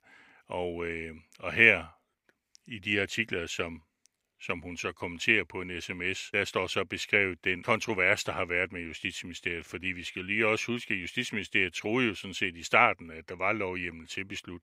Og, øh, og her i de artikler, som, som hun så kommenterer på en sms, der står så beskrevet den kontrovers, der har været med Justitsministeriet, fordi vi skal lige også huske, at Justitsministeriet troede jo sådan set i starten, at der var lovhjemmel til